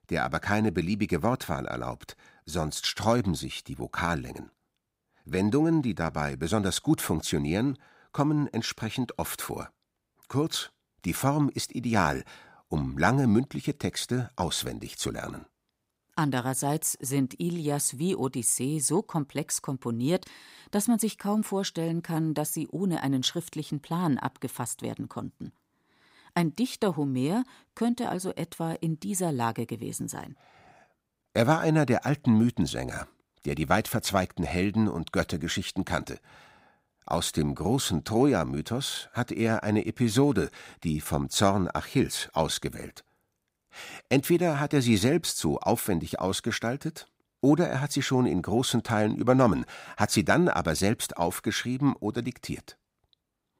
der aber keine beliebige Wortwahl erlaubt, sonst sträuben sich die Vokallängen. Wendungen, die dabei besonders gut funktionieren, kommen entsprechend oft vor. Kurz, die Form ist ideal, um lange mündliche Texte auswendig zu lernen. Andererseits sind Ilias wie Odyssee so komplex komponiert, dass man sich kaum vorstellen kann, dass sie ohne einen schriftlichen Plan abgefasst werden konnten. Ein Dichter Homer könnte also etwa in dieser Lage gewesen sein. Er war einer der alten Mythensänger, der die weitverzweigten Helden und Göttergeschichten kannte. Aus dem großen Troja-Mythos hat er eine Episode, die vom Zorn Achils, ausgewählt. Entweder hat er sie selbst so aufwendig ausgestaltet, oder er hat sie schon in großen Teilen übernommen, hat sie dann aber selbst aufgeschrieben oder diktiert.